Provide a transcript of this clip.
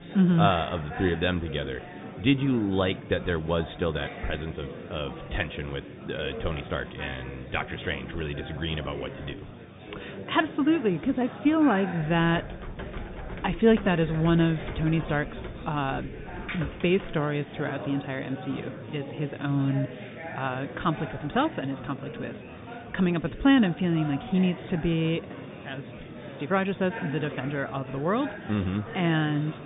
uh, of the three of them together. Did you like that there was still that presence of of tension with uh, Tony Stark and Doctor Strange really disagreeing about what to do? Absolutely, because I feel like that i feel like that is one of tony stark's uh, base stories throughout the entire mcu is his own uh, conflict with himself and his conflict with coming up with a plan and feeling like he needs to be as steve rogers says the defender of the world mm-hmm. and